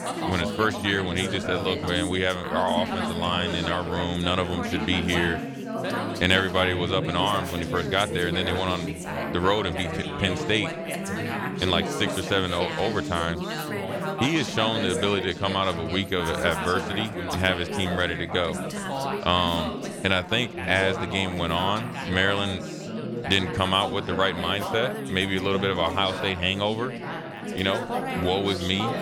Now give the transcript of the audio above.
when his first year, when he just said, "Look, man, we haven't our offensive line in our room. None of them should be here." And everybody was up in arms when he first got there, and then they went on the road and beat t- Penn State in like six or seven o- overtimes. He has shown the ability to come out of a week of adversity and have his team ready to go, um, and I think as the game went on, Maryland didn't come out with the right mindset. Maybe a little bit of Ohio State hangover, you know, woe is me,